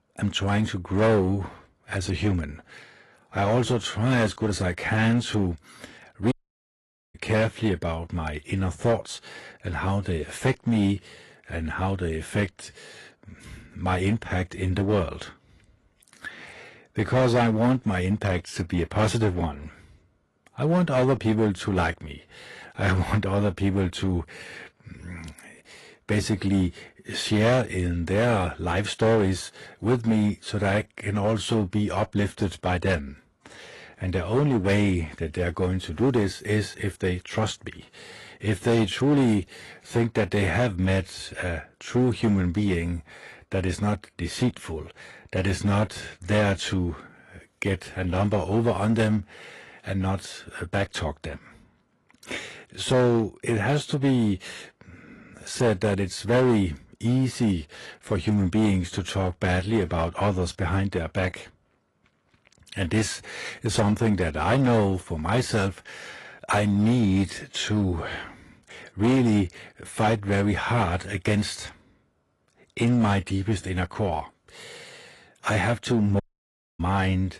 am trying to grow. As a human, I also try as good as I can to really carefully about my inner thoughts and how they affect me and how they affect my impact in the world. Because I want my impact to be a positive one. I want other people to like me. I want other people to basically. Share in their life stories with me so that I can also be uplifted by them. And the only way that they are going to do this is if they trust me. If they truly think that they have met a true human being that is not deceitful, that is not there to get a number over on them and not backtalk them. So it has to be said that it's very. Easy for human beings to talk badly about others behind their back. And this is something that I know for myself, I need to really fight very hard against in my deepest inner core. I have to mold mind